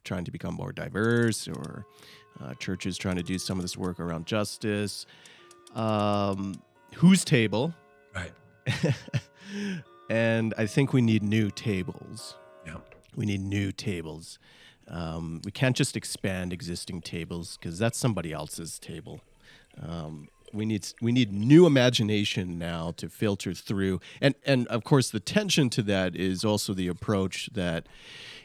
trying to become more diverse or uh, churches trying to do some of this work around justice um, whose table right And I think we need new tables. Yeah. We need new tables. Um, we can't just expand existing tables because that's somebody else's table. Um, we, need, we need new imagination now to filter through. And, and of course, the tension to that is also the approach that